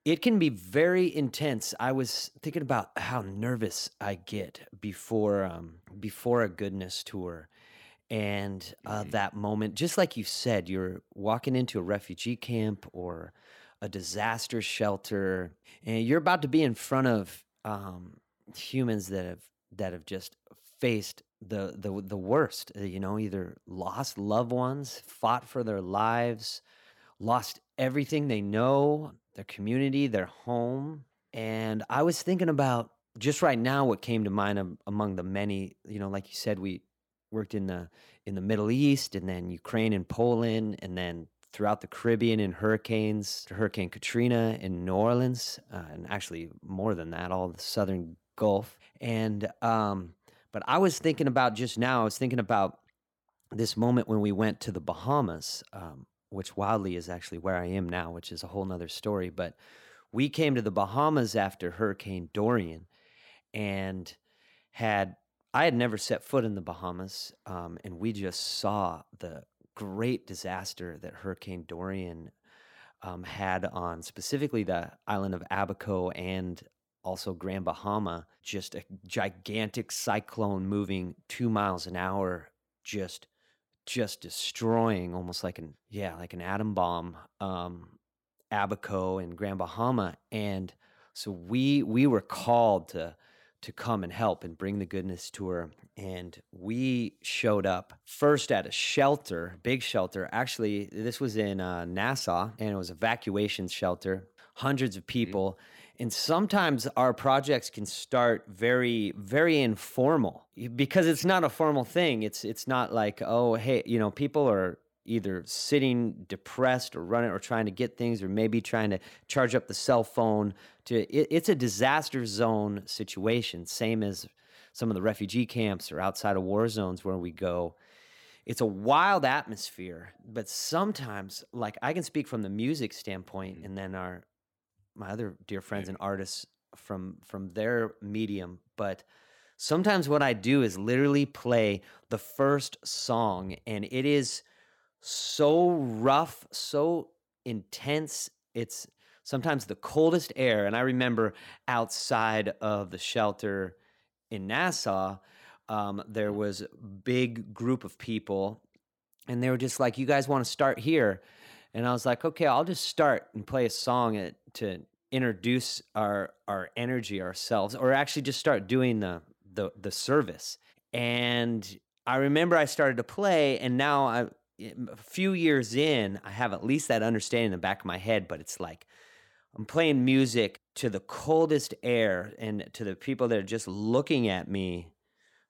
It can be very intense. I was thinking about how nervous I get before um before a goodness tour. And uh, that moment, just like you said, you're walking into a refugee camp or a disaster shelter, and you're about to be in front of um, humans that have that have just faced the, the the worst, you know, either lost loved ones, fought for their lives, lost everything they know, their community, their home. And I was thinking about just right now what came to mind among the many, you know, like you said we Worked in the in the Middle East, and then Ukraine and Poland, and then throughout the Caribbean in hurricanes, to Hurricane Katrina in New Orleans, uh, and actually more than that, all the Southern Gulf. And um, but I was thinking about just now. I was thinking about this moment when we went to the Bahamas, um, which wildly is actually where I am now, which is a whole other story. But we came to the Bahamas after Hurricane Dorian, and had i had never set foot in the bahamas um, and we just saw the great disaster that hurricane dorian um, had on specifically the island of abaco and also grand bahama just a gigantic cyclone moving two miles an hour just just destroying almost like an yeah like an atom bomb um, abaco and grand bahama and so we we were called to to come and help and bring the goodness to her and we showed up first at a shelter big shelter actually this was in uh, nassau and it was an evacuation shelter hundreds of people mm-hmm. and sometimes our projects can start very very informal because it's not a formal thing it's it's not like oh hey you know people are either sitting depressed or running or trying to get things or maybe trying to charge up the cell phone to it, it's a disaster zone situation same as some of the refugee camps or outside of war zones where we go it's a wild atmosphere but sometimes like i can speak from the music standpoint and then our my other dear friends yeah. and artists from from their medium but sometimes what i do is literally play the first song and it is so rough, so intense. It's sometimes the coldest air. And I remember outside of the shelter in Nassau, um, there was a big group of people, and they were just like, "You guys want to start here?" And I was like, "Okay, I'll just start and play a song to introduce our our energy ourselves, or actually just start doing the the the service." And I remember I started to play, and now I. A few years in, I have at least that understanding in the back of my head, but it's like I'm playing music to the coldest air and to the people that are just looking at me,